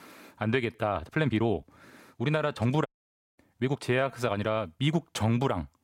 안 되겠다. 플랜 B로 우리나라 정부랑 외국 제약사가 아니라 미국 정부랑